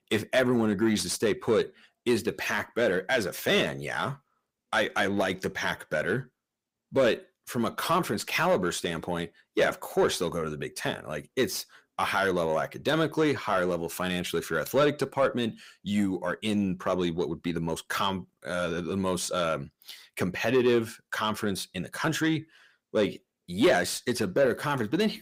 if everyone agrees to stay put, is the pack better as a fan? Yeah, I I like the pack better, but from a conference caliber standpoint, yeah, of course they'll go to the Big Ten. Like it's a higher level academically, higher level financially for your athletic department. You are in probably what would be the most uh, the the most um, competitive conference in the country, like. Yes, it's a better conference. But then